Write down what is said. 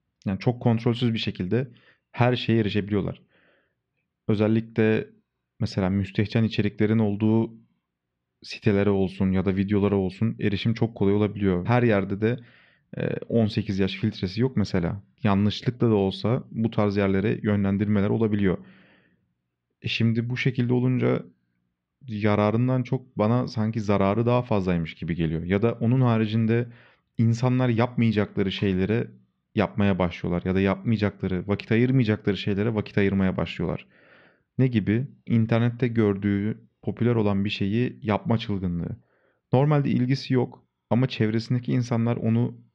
Yani çok kontrolsüz bir şekilde her şeye erişebiliyorlar. Özellikle mesela müstehcen içeriklerin olduğu sitelere olsun ya da videolara olsun erişim çok kolay olabiliyor. Her yerde de 18 yaş filtresi yok mesela yanlışlıkla da olsa bu tarz yerlere yönlendirmeler olabiliyor. Şimdi bu şekilde olunca yararından çok bana sanki zararı daha fazlaymış gibi geliyor. Ya da onun haricinde insanlar yapmayacakları şeyleri yapmaya başlıyorlar. Ya da yapmayacakları vakit ayırmayacakları şeylere vakit ayırmaya başlıyorlar. Ne gibi İnternette gördüğü popüler olan bir şeyi yapma çılgınlığı. Normalde ilgisi yok. Ama çevresindeki insanlar onu